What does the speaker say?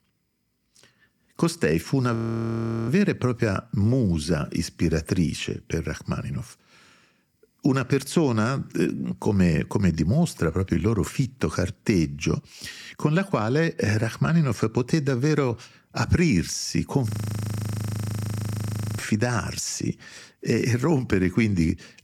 Costei fu una vera e propria musa ispiratrice per Rachmaninoff. Una persona, come, come dimostra proprio il loro fitto carteggio, con la quale Rachmaninoff poté davvero aprirsi, confidarsi e rompere quindi